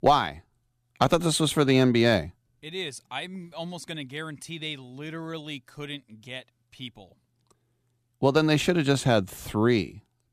Why? I thought this was for the NBA. It is. I'm almost gonna guarantee they literally couldn't get people. Well, then they should have just had three